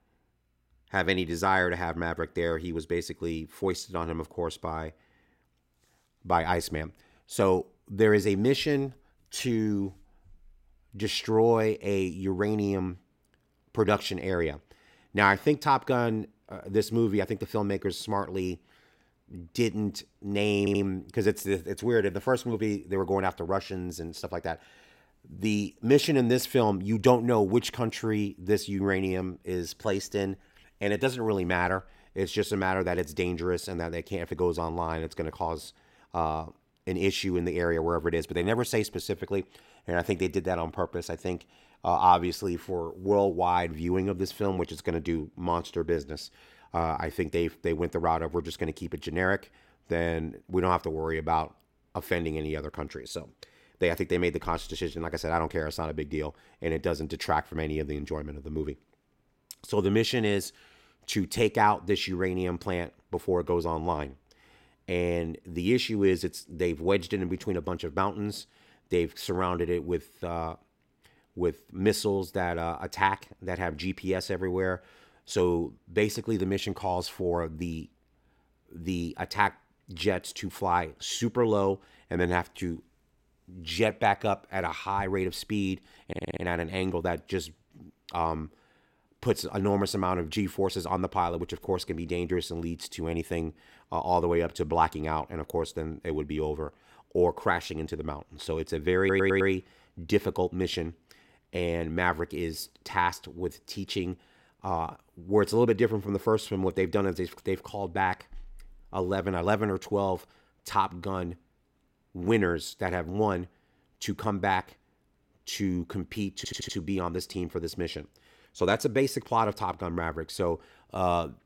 have any desire to have Maverick there. He was basically foisted on him, of course, by by Iceman. So there is a mission to destroy a uranium. Production area. Now, I think Top Gun, uh, this movie, I think the filmmakers smartly didn't name because it's it's weird. In the first movie, they were going after Russians and stuff like that. The mission in this film, you don't know which country this uranium is placed in, and it doesn't really matter. It's just a matter that it's dangerous and that they can't. If it goes online, it's going to cause. uh an issue in the area, wherever it is, but they never say specifically, and I think they did that on purpose. I think, uh, obviously, for worldwide viewing of this film, which is going to do monster business, uh, I think they they went the route of we're just going to keep it generic, then we don't have to worry about offending any other country. So, they I think they made the conscious decision. Like I said, I don't care; it's not a big deal, and it doesn't detract from any of the enjoyment of the movie. So the mission is to take out this uranium plant before it goes online. And the issue is, it's they've wedged it in between a bunch of mountains. They've surrounded it with uh, with missiles that uh, attack that have GPS everywhere. So basically, the mission calls for the the attack jets to fly super low and then have to jet back up at a high rate of speed and at an angle that just. Um, puts enormous amount of g forces on the pilot which of course can be dangerous and leads to anything uh, all the way up to blacking out and of course then it would be over or crashing into the mountain so it's a very difficult mission and maverick is tasked with teaching uh, where it's a little bit different from the first one what they've done is they've, they've called back 11, 11 or 12 top gun winners that have won to come back to compete to be on this team for this mission so that's a basic plot of Top Gun Maverick. So uh,